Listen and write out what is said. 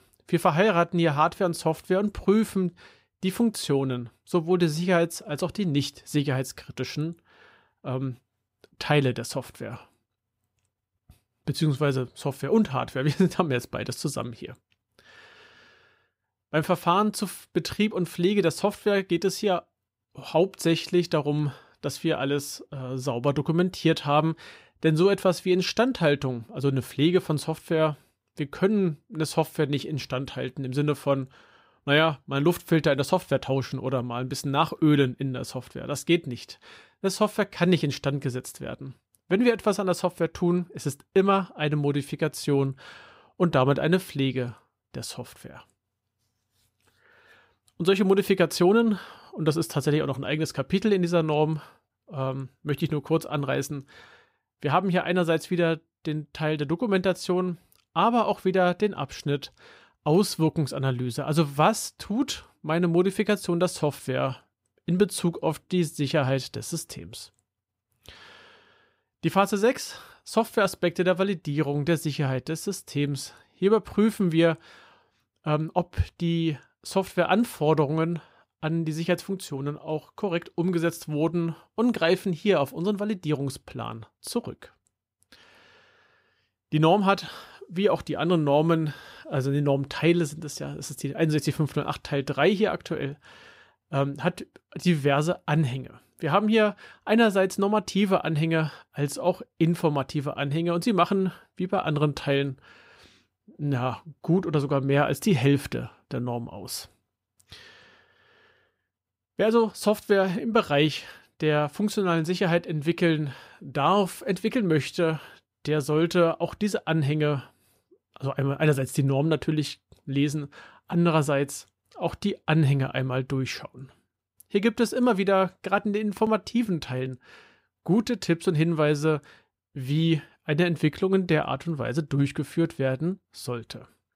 wir verheiraten hier hardware und software und prüfen die funktionen, sowohl die sicherheits- als auch die nicht-sicherheitskritischen ähm, teile der software. Beziehungsweise Software und Hardware. Wir haben jetzt beides zusammen hier. Beim Verfahren zu Betrieb und Pflege der Software geht es hier hauptsächlich darum, dass wir alles äh, sauber dokumentiert haben. Denn so etwas wie Instandhaltung, also eine Pflege von Software, wir können eine Software nicht instand halten im Sinne von, naja, mal einen Luftfilter in der Software tauschen oder mal ein bisschen nachölen in der Software. Das geht nicht. Eine Software kann nicht instand gesetzt werden wenn wir etwas an der software tun, es ist immer eine modifikation und damit eine pflege der software. und solche modifikationen, und das ist tatsächlich auch noch ein eigenes kapitel in dieser norm, ähm, möchte ich nur kurz anreißen. wir haben hier einerseits wieder den teil der dokumentation, aber auch wieder den abschnitt auswirkungsanalyse. also was tut meine modifikation der software in bezug auf die sicherheit des systems? Die Phase 6, Softwareaspekte der Validierung der Sicherheit des Systems. Hier überprüfen wir, ob die Softwareanforderungen an die Sicherheitsfunktionen auch korrekt umgesetzt wurden und greifen hier auf unseren Validierungsplan zurück. Die Norm hat, wie auch die anderen Normen, also die Normteile sind es ja, es ist die 61508 Teil 3 hier aktuell, hat diverse Anhänge. Wir haben hier einerseits normative Anhänge als auch informative Anhänge und sie machen, wie bei anderen Teilen, na, gut oder sogar mehr als die Hälfte der Norm aus. Wer also Software im Bereich der funktionalen Sicherheit entwickeln darf, entwickeln möchte, der sollte auch diese Anhänge, also einmal einerseits die Norm natürlich lesen, andererseits auch die Anhänge einmal durchschauen. Hier gibt es immer wieder, gerade in den informativen Teilen, gute Tipps und Hinweise, wie eine Entwicklung in der Art und Weise durchgeführt werden sollte.